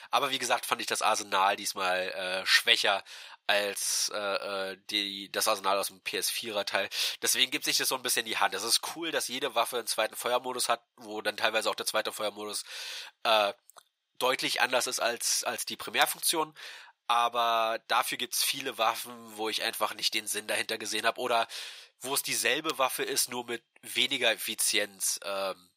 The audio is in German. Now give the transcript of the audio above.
Aber wie gesagt, fand ich das Arsenal diesmal äh, schwächer als äh, die das Arsenal aus dem PS4er Teil. Deswegen gibt sich das so ein bisschen in die Hand. Das ist cool, dass jede Waffe einen zweiten Feuermodus hat, wo dann teilweise auch der zweite Feuermodus äh, Deutlich anders ist als, als die Primärfunktion, aber dafür gibt's viele Waffen, wo ich einfach nicht den Sinn dahinter gesehen habe oder wo es dieselbe Waffe ist, nur mit weniger Effizienz. Ähm,